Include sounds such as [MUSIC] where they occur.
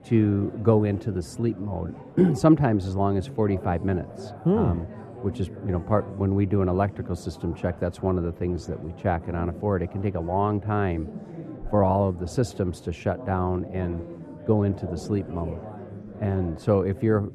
to go into the sleep mode [CLEARS THROAT] sometimes as long as forty five minutes mm. um, which is you know part when we do an electrical system check that's one of the things that we check and on a Ford it can take a long time for all of the systems to shut down and go into the sleep mode and so if you're